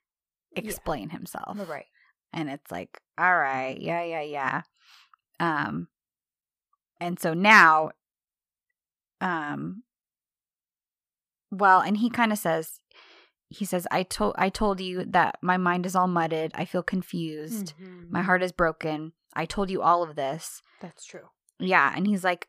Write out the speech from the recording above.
explain yeah. himself. All right. And it's like, All right. Yeah. Yeah. Yeah. Um, And so now, um, well, and he kind of says, he says I, to- I told you that my mind is all mudded. i feel confused mm-hmm. my heart is broken i told you all of this that's true yeah and he's like